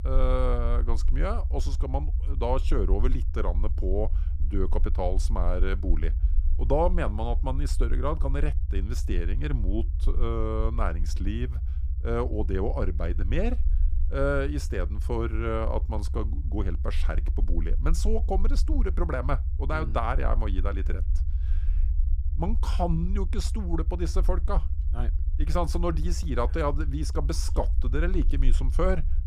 ø, ganske mye. Og så skal man da kjøre over lite grannet på død kapital, som er bolig. Og da mener man at man i større grad kan rette investeringer mot ø, næringsliv ø, Og det å arbeide mer i stedet for at man skal gå helt berserk på, på bolig. Men så kommer det store problemet, og det er jo der jeg må gi deg litt rett. Man kan jo ikke stole på disse folka. Nei. Ikke sant? Så Når de sier at ja, vi skal beskatte dere like mye som før,